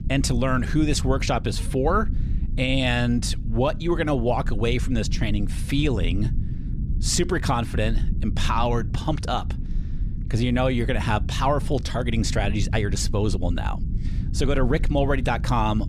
and to learn who this workshop is for and what you are going to walk away from this training feeling super confident, empowered, pumped up, because you know you're going to have powerful targeting strategies at your disposal now. So go to rickmulready.com